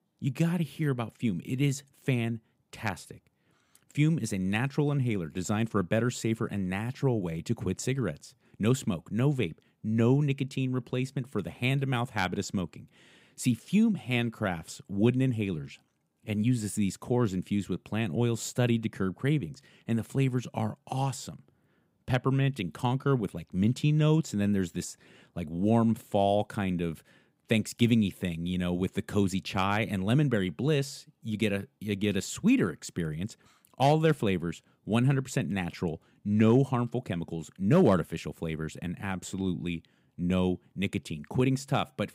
You gotta hear about Fume. It is fantastic. Fume is a natural inhaler designed for a better, safer, and natural way to quit cigarettes. No smoke, no vape, no nicotine replacement for the hand to mouth habit of smoking. See, Fume handcrafts wooden inhalers and uses these cores infused with plant oils studied to curb cravings. And the flavors are awesome peppermint and conquer with like minty notes and then there's this like warm fall kind of thanksgivingy thing you know with the cozy chai and lemon berry bliss you get a you get a sweeter experience all their flavors 100% natural no harmful chemicals no artificial flavors and absolutely no nicotine quitting's tough but